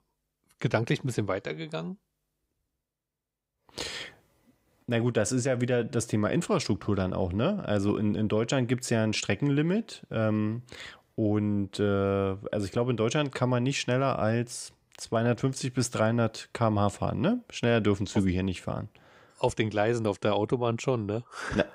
gedanklich ein bisschen weitergegangen? Ja, na gut, das ist ja wieder das Thema Infrastruktur dann auch, ne? Also in, in Deutschland gibt es ja ein Streckenlimit. Ähm, und äh, also ich glaube, in Deutschland kann man nicht schneller als 250 bis 300 km/h fahren, ne? Schneller dürfen Züge hier nicht fahren. Auf den Gleisen, auf der Autobahn schon, ne? Na,